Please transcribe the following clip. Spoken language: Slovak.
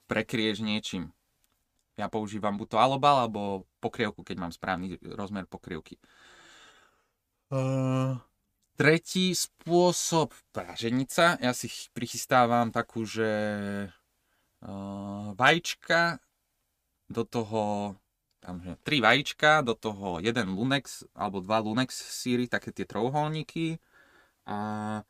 prekrieš niečím. Ja používam buď to alobal, alebo pokrievku, keď mám správny rozmer pokrievky. Uh... Tretí spôsob praženica. Teda ja si ch- prichystávam takú, že uh, e, do toho tam, tri vajíčka, do toho jeden lunex, alebo dva lunex síry, také tie trojuholníky a